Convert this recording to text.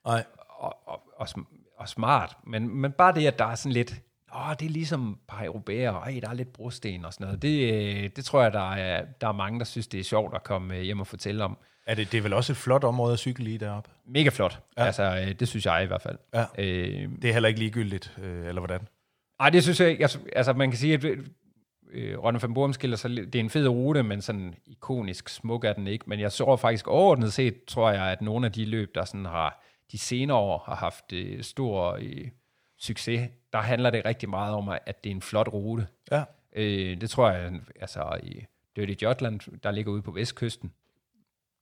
og, og, og smart, men, men bare det, at der er sådan lidt, åh, oh, det er ligesom på europæer, og øh, der er lidt brosten og sådan noget, mm. det, det tror jeg, der er, der er mange, der synes, det er sjovt at komme hjem og fortælle om, er det, det er vel også et flot område at cykle lige deroppe? Mega flot. Ja. Altså, det synes jeg ej, i hvert fald. Ja. det er heller ikke ligegyldigt, øh, eller hvordan? Nej, det synes jeg ikke. Altså, man kan sige, at øh, Rønne skiller altså, sig Det er en fed rute, men sådan ikonisk smuk er den ikke. Men jeg tror faktisk overordnet set, tror jeg, at nogle af de løb, der sådan har de senere år har haft øh, stor øh, succes, der handler det rigtig meget om, at det er en flot rute. Ja. Øh, det tror jeg, altså i Dirty Jotland, der ligger ude på vestkysten,